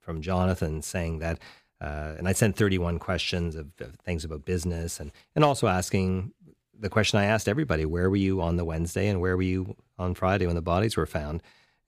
from Jonathan saying that. Uh, and I sent 31 questions of, of things about business, and, and also asking the question I asked everybody: Where were you on the Wednesday, and where were you on Friday when the bodies were found?